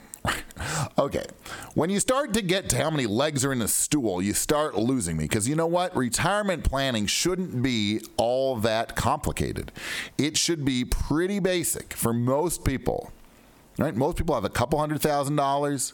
okay. When you start to get to how many legs are in the stool, you start losing me because you know what? Retirement planning shouldn't be all that complicated. It should be pretty basic for most people, right? Most people have a couple hundred thousand dollars